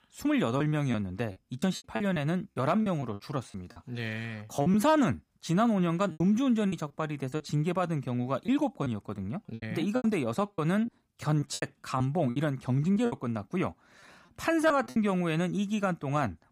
28명이었는데, 2018년에는 11명으로 줄었습니다. 네. 검사는 지난 5년간 음주운전이 적발이 돼서 징계받은 경우가 7건이었거든요. 네. 근데 이 가운데 6건은 견책, 감봉 이런 경징계로 끝났고요. 판사 같은 경우에는 이 기간 동안